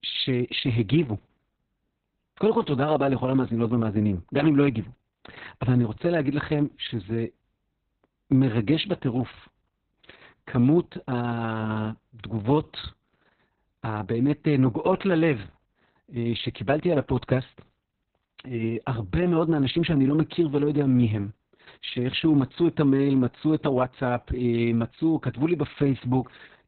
ש, שהגיבו. קודם כל, תודה רבה לכל המאזינות והמאזינים, גם אם לא הגיבו. אבל אני רוצה להגיד לכם שזה... מרגש בטירוף, כמות התגובות uh, הבאמת uh, uh, נוגעות ללב uh, שקיבלתי על הפודקאסט, uh, הרבה מאוד מהאנשים שאני לא מכיר ולא יודע מי הם, שאיכשהו מצאו את המייל, מצאו את הוואטסאפ, uh, מצאו, כתבו לי בפייסבוק,